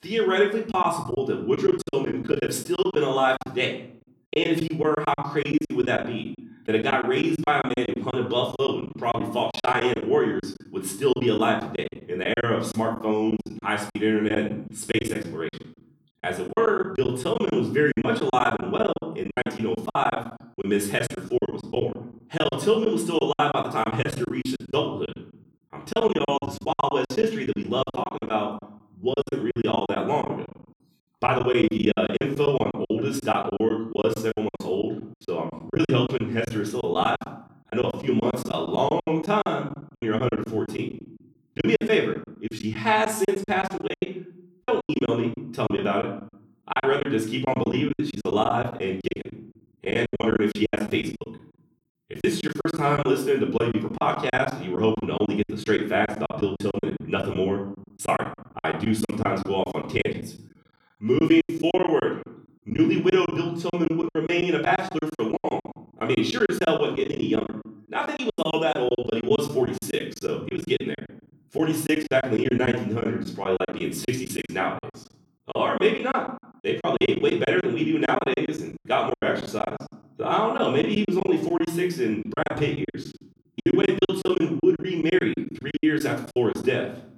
theoretically possible that Woodrow Tillman could have still been alive today. And if he were, how crazy would that be? That a guy raised by a man who hunted buffalo and probably fought Cheyenne warriors would still be alive today in the era of smartphones and high speed internet and space exploration. As it were, Bill Tillman was very much alive and well in 1905 when Miss Hester Ford was born. Hell, Tillman was still alive by the time Hester reached adulthood. I'm telling y'all, this Wild West history that we love talking about wasn't really all that long ago. By the way, the uh, info on oldest.org was several months old, so I'm really hoping Hester is still alive. I know a few months is a long time when you're 114. Do me a favor if she has since passed away, don't email me and tell me about it. I'd rather just keep on believing that she's alive and kicking and wondering if she has a Facebook. If this is your first time listening to Bloody Beaver podcast and you were hoping to only get the straight facts about Bill Tillman and nothing more, sorry, I do sometimes go off on tangents. Moving forward, newly widowed Bill Tillman wouldn't remain a bachelor for long. I mean, he sure as hell wasn't getting any younger. Not that he was all that old, but he was 46, so he was getting there. 46 back in the year 1900 is probably like being 66 nowadays. Or maybe not. They probably ate way better than we do nowadays and got more exercise. So I don't know, maybe he was only 46 in Brad Pitt years. Either way, Bill Tillman would remarry three years after Flora's death.